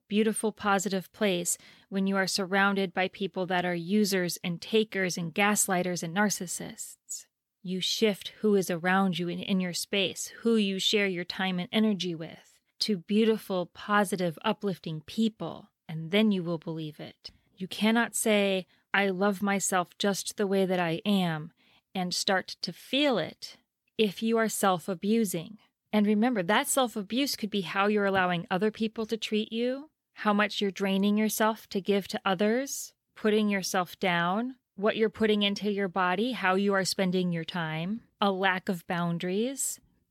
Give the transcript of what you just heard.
beautiful, positive place when you are surrounded by people that are users and takers and gaslighters and narcissists. You shift who is around you and in your space, who you share your time and energy with, to beautiful, positive, uplifting people, and then you will believe it. You cannot say, I love myself just the way that I am, and start to feel it if you are self abusing. And remember that self abuse could be how you're allowing other people to treat you, how much you're draining yourself to give to others, putting yourself down, what you're putting into your body, how you are spending your time, a lack of boundaries.